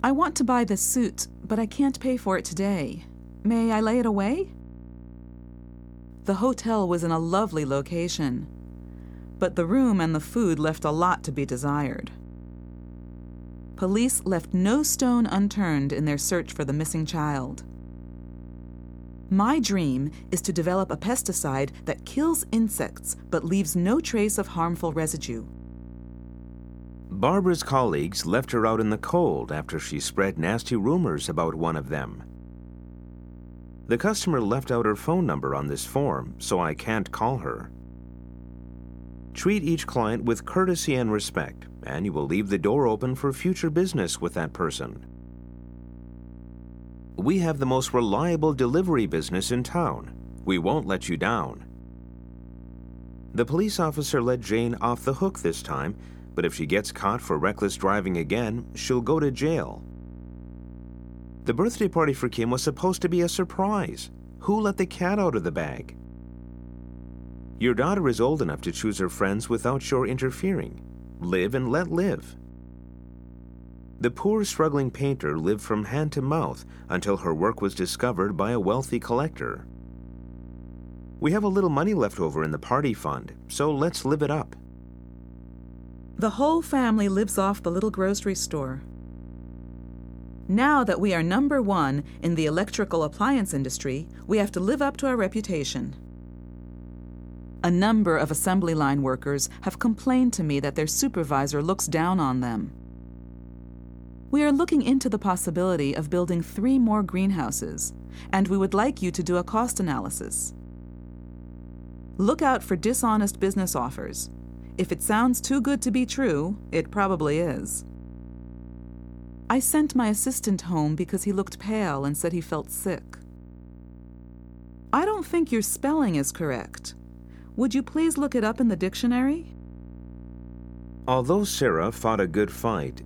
I want to buy this suit, but I can't pay for it today. May I lay it away? The hotel was in a lovely location, but the room and the food left a lot to be desired. Police left no stone unturned in their search for the missing child. My dream is to develop a pesticide that kills insects but leaves no trace of harmful residue barbara's colleagues left her out in the cold after she spread nasty rumors about one of them the customer left out her phone number on this form so i can't call her. treat each client with courtesy and respect and you will leave the door open for future business with that person we have the most reliable delivery business in town we won't let you down the police officer led jane off the hook this time. But if she gets caught for reckless driving again, she'll go to jail. The birthday party for Kim was supposed to be a surprise. Who let the cat out of the bag? Your daughter is old enough to choose her friends without your interfering. Live and let live. The poor, struggling painter lived from hand to mouth until her work was discovered by a wealthy collector. We have a little money left over in the party fund, so let's live it up. The whole family lives off the little grocery store. Now that we are number one in the electrical appliance industry, we have to live up to our reputation. A number of assembly line workers have complained to me that their supervisor looks down on them. We are looking into the possibility of building three more greenhouses, and we would like you to do a cost analysis. Look out for dishonest business offers. If it sounds too good to be true, it probably is. I sent my assistant home because he looked pale and said he felt sick. I don't think your spelling is correct. Would you please look it up in the dictionary? Although Sarah fought a good fight,